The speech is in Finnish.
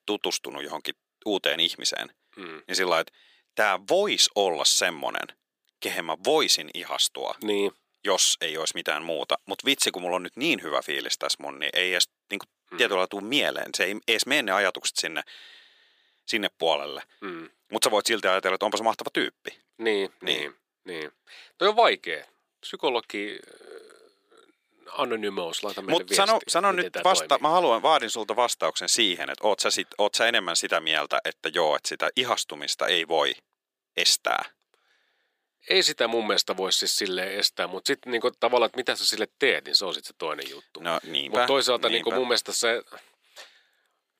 tutustunut johonkin uuteen ihmiseen, mm. niin sillä lailla, että tämä voisi olla semmonen kehen mä voisin ihastua, niin. jos ei olisi mitään muuta. Mutta vitsi, kun mulla on nyt niin hyvä fiilis tässä mun, niin ei edes niin mm. tietyllä tule mieleen. Se ei edes mene ne ajatukset sinne, sinne puolelle. Mm. Mutta sä voit silti ajatella, että onpa se mahtava tyyppi. Niin, niin, niin. niin. on vaikea. Psykologi... Anonymous, viesti, sano, sano nyt vasta, toimii. mä haluan, vaadin sulta vastauksen siihen, että oot sä, sit, oot sä enemmän sitä mieltä, että joo, että sitä ihastumista ei voi estää? Ei sitä mun mielestä voi siis silleen estää, mutta sitten niinku tavallaan, että mitä sä sille teet, niin se on sitten se toinen juttu. No, niinpä, Mut toisaalta niinpä. niinku